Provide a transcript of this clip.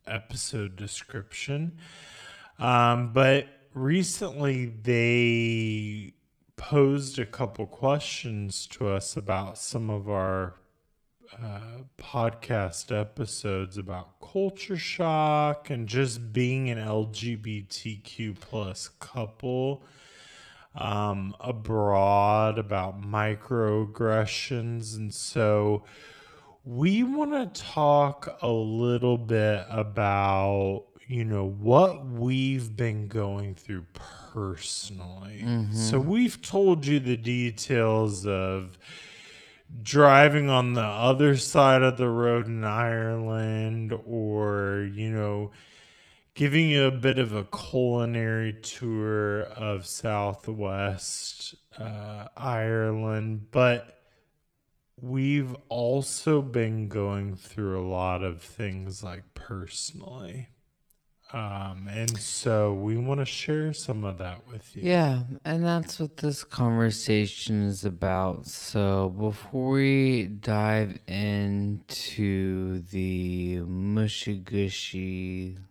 episode description um, but recently they posed a couple questions to us about some of our uh, podcast episodes about culture shock and just being an lgbtq plus couple um, abroad about microaggressions and so we want to talk a little bit about you know what we've been going through personally mm-hmm. so we've told you the details of driving on the other side of the road in ireland or you know giving you a bit of a culinary tour of southwest uh, ireland but we've also been going through a lot of things like personally um, and so we want to share some of that with you yeah and that's what this conversation is about so before we dive into the mushy-gushy